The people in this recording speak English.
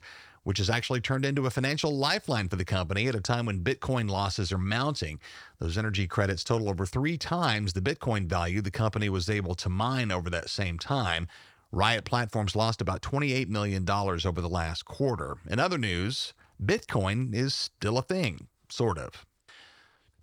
which has actually turned into a financial lifeline for the company at a time when Bitcoin losses are mounting. Those energy credits total over three times the Bitcoin value the company was able to mine over that same time. Riot platforms lost about $28 million over the last quarter. In other news, Bitcoin is still a thing, sort of.